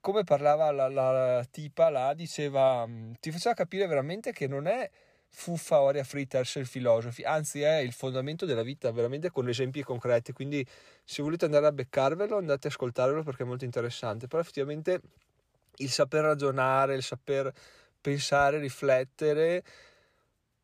come parlava la, la tipa, là, diceva, ti faceva capire veramente che non è fuffa o aria fritta essere anzi, è il fondamento della vita, veramente con esempi concreti. Quindi, se volete andare a beccarvelo, andate ad ascoltarlo perché è molto interessante. però, effettivamente, il saper ragionare, il saper pensare, riflettere.